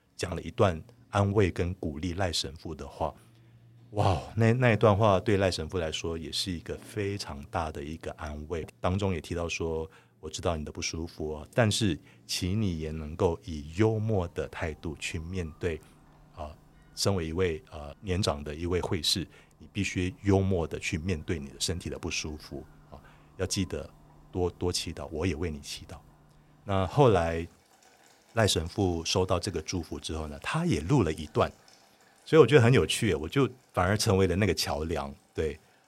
讲了一段安慰跟鼓励赖神父的话。哇，那那一段话对赖神父来说也是一个非常大的一个安慰，当中也提到说，我知道你的不舒服、哦，但是请你也能够以幽默的态度去面对。啊，身为一位呃年长的一位会士，你必须幽默的去面对你的身体的不舒服啊、哦，要记得多多祈祷，我也为你祈祷。那后来赖神父收到这个祝福之后呢，他也录了一段，所以我觉得很有趣，我就反而成为了那个桥梁，对